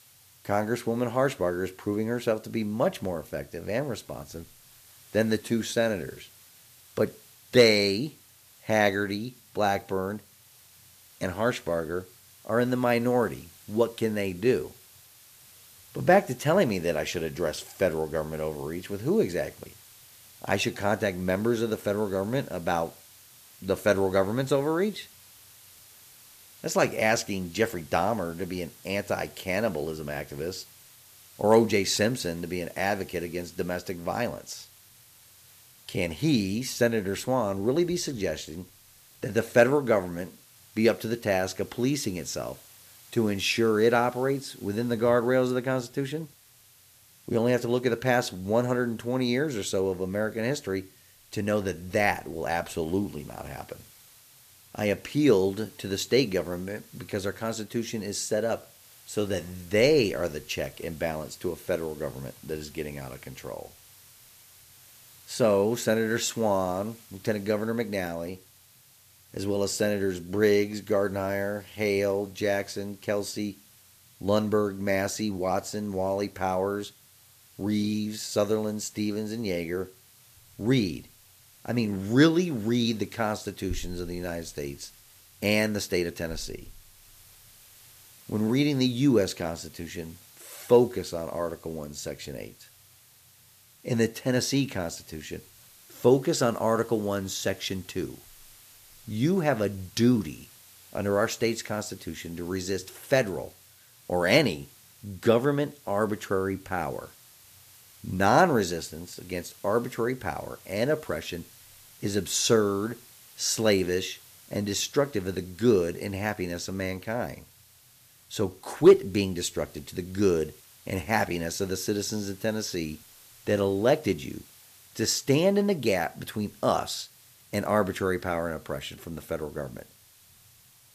Congresswoman Harshbarger is proving herself to be much more effective and responsive than the two senators. But they, Haggerty, Blackburn, and Harshbarger, are in the minority. What can they do? But back to telling me that I should address federal government overreach, with who exactly? I should contact members of the federal government about the federal government's overreach? That's like asking Jeffrey Dahmer to be an anti cannibalism activist or O.J. Simpson to be an advocate against domestic violence. Can he, Senator Swan, really be suggesting that the federal government? Be up to the task of policing itself to ensure it operates within the guardrails of the Constitution? We only have to look at the past 120 years or so of American history to know that that will absolutely not happen. I appealed to the state government because our Constitution is set up so that they are the check and balance to a federal government that is getting out of control. So, Senator Swan, Lieutenant Governor McNally, as well as senators briggs, gardner, hale, jackson, kelsey, lundberg, massey, watson, wally powers, reeves, sutherland, stevens, and yeager. read, i mean really read the constitutions of the united states and the state of tennessee. when reading the u.s. constitution, focus on article 1, section 8. in the tennessee constitution, focus on article 1, section 2. You have a duty under our state's constitution to resist federal or any government arbitrary power. Non-resistance against arbitrary power and oppression is absurd, slavish, and destructive of the good and happiness of mankind. So quit being destructive to the good and happiness of the citizens of Tennessee that elected you to stand in the gap between us and arbitrary power and oppression from the federal government.